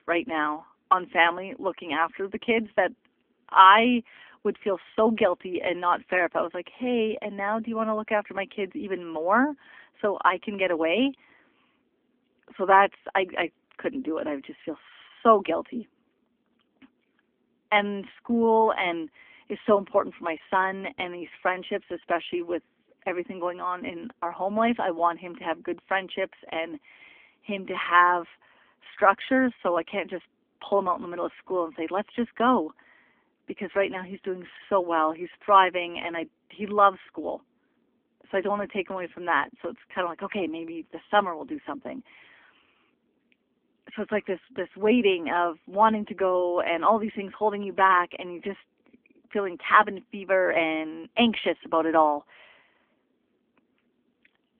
right now on family looking after the kids that I would feel so guilty and not fair if I was like, hey, and now do you want to look after my kids even more so I can get away? So, that's, I, I, couldn't do it. I just feel so guilty. And school and is so important for my son. And these friendships, especially with everything going on in our home life, I want him to have good friendships and him to have structure. So I can't just pull him out in the middle of school and say, "Let's just go," because right now he's doing so well. He's thriving, and I he loves school. So I don't want to take him away from that. So it's kind of like, okay, maybe the summer will do something. So it's like this this waiting of wanting to go and all these things holding you back and you just feeling cabin fever and anxious about it all.